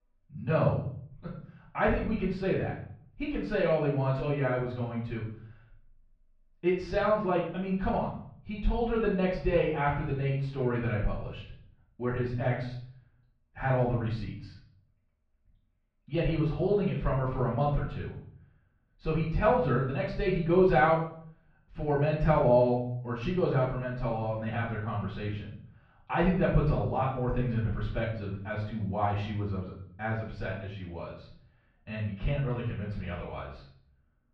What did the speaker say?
no i think we can say that he can say it all he wants oh yeah i was going to it sounds like i mean come on he told her the next day after the nate story that i published where his ex had all the receipts, yet he was holding it from her for a month or two, so he tells her the next day he goes out for men tell all, or she goes out for men tell all, and they have their conversation. I think that puts a lot more things into perspective as to why she was as upset as she was, and you can't really convince me otherwise.